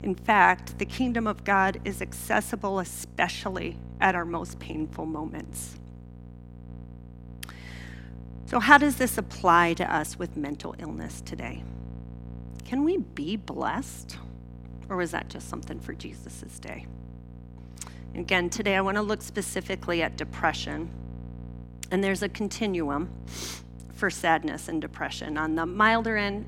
In fact, the kingdom of God is accessible especially at our most painful moments. So, how does this apply to us with mental illness today? Can we be blessed? Or is that just something for Jesus' day? Again, today I want to look specifically at depression. And there's a continuum for sadness and depression. On the milder end,